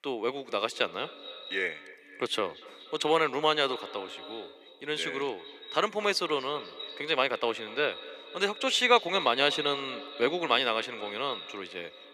외국 나가시지 않나요? 예, 그렇죠. 뭐 저번에 루마니아도 갔다 오시고 이런 식으로 예. 다른 포맷으로는 굉장히 많이 갔다 오시는데. 근데 혁조 씨가 공연 많이 하시는 외국을 많이 나가시는 공연은 주로 이제